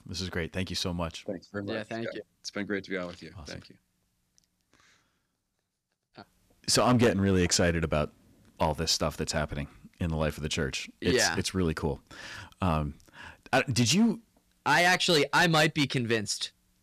This is great. Thank you so much. Thanks. for yeah, Thank yeah. you. It's been great to be out with you. Awesome. Thank you. So I'm getting really excited about all this stuff that's happening in the life of the church. It's, yeah, it's really cool. Um, I, did you? I actually, I might be convinced